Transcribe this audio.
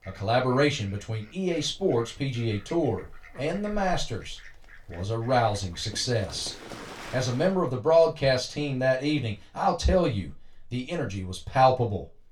a collaboration between ea sports pga tour and the masters was a rousing success. As a member of the broadcast team that evening, I'll tell you, the energy was palpable.